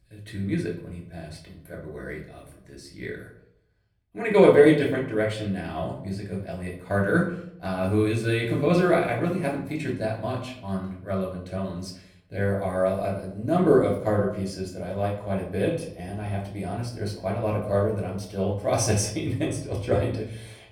to music when he passed in February of this year. I'm going to go a very different direction now music of Elliot Carter, uh, who is a composer I really haven't featured that much on Relevant Tones. There are a, a number of Carter pieces that I like quite a bit, and I have to be honest, there's quite a lot of Carter that I'm still processing and still trying to